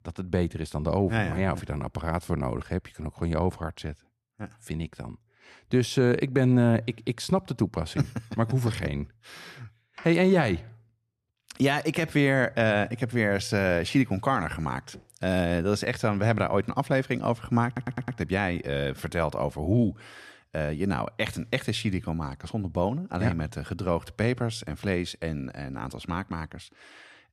dat het beter is dan de oven. Ja, ja, maar ja, ja, of je daar een apparaat voor nodig hebt, je kan ook gewoon je hard zetten. Ja. Vind ik dan. Dus uh, ik ben uh, ik, ik snap de toepassing. maar ik hoef er geen. Hey en jij? Ja, ik heb weer, uh, ik heb weer eens uh, chili con carner gemaakt. Uh, dat is echt een, we hebben daar ooit een aflevering over gemaakt. Dat heb jij uh, verteld over hoe uh, je nou echt een echte chili kon maken zonder bonen? Alleen ja. met uh, gedroogde pepers en vlees en, en een aantal smaakmakers.